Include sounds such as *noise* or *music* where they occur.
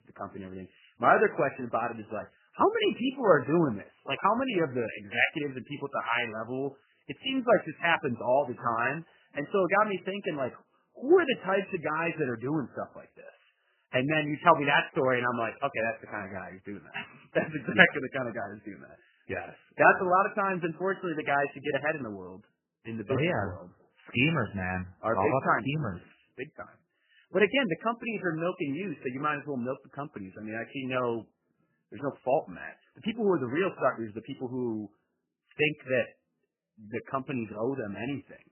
with the company and everything, my other question about it is like, how many people are doing this? Like how many of the executives and people at the high level? It seems like this happens all the time. And so it got me thinking, like, who are the types of guys that are doing stuff like this? And then you tell me that story, and I'm like, okay, that's the kind of guy who's doing that. *laughs* that's exactly yes. the kind of guy who's doing that. Yes, that's yes. a lot of times, unfortunately, the guys who get ahead in the world, in the business oh, yeah. world, schemers, man. Are it's big all about time the schemers. schemers, big time. But again, the companies are milking you, so you might as well milk the companies. I mean, I see no, there's no fault in that. The people who are the real suckers, the people who think that the companies owe them anything,